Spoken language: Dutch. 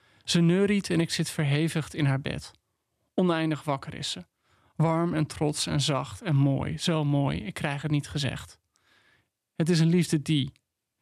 Ze neuriet en ik zit verhevigd in haar bed. Oneindig wakker is ze. Warm en trots en zacht en mooi. Zo mooi, ik krijg het niet gezegd. Het is een liefde, die.